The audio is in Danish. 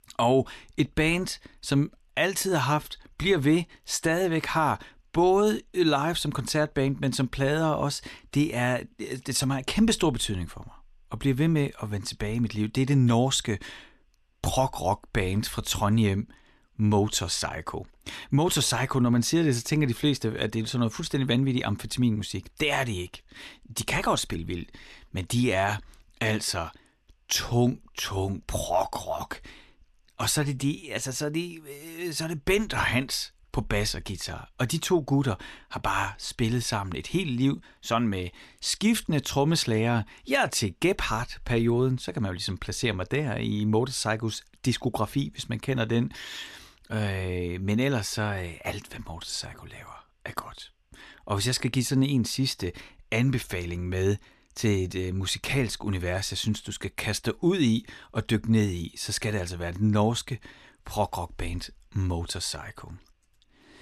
Og et band, som altid har haft, bliver ved, stadigvæk har både live som koncertband, men som plader også, det er det, som har en kæmpe stor betydning for mig. Og blive ved med at vende tilbage i mit liv, det er det norske prog rock band fra Trondheim, Motor Psycho. Motor Psycho, når man siger det, så tænker de fleste, at det er sådan noget fuldstændig vanvittigt amfetaminmusik. Det er de ikke. De kan godt spille vildt, men de er altså tung, tung prog rock. Og så er det de, altså så, er de, så er det Bent og Hans, bass og guitar. og de to gutter har bare spillet sammen et helt liv sådan med skiftende trommeslager ja til gebhardt perioden så kan man jo ligesom placere mig der i motorcycles diskografi hvis man kender den øh, men ellers så er øh, alt hvad Motorcycle laver er godt og hvis jeg skal give sådan en sidste anbefaling med til et øh, musikalsk univers jeg synes du skal kaste ud i og dykke ned i så skal det altså være den norske prog-rock band motorcycle